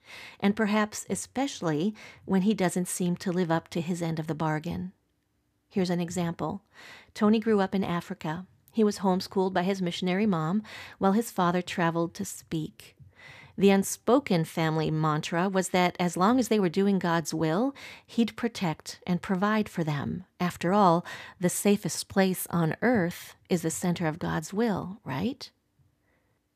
and perhaps especially when he doesn't seem to live up to his end of the bargain. Here's an example. Tony grew up in Africa. He was homeschooled by his missionary mom, while his father traveled to speak. The unspoken family mantra was that as long as they were doing God's will, He'd protect and provide for them. After all, the safest place on earth is the center of God's will, right?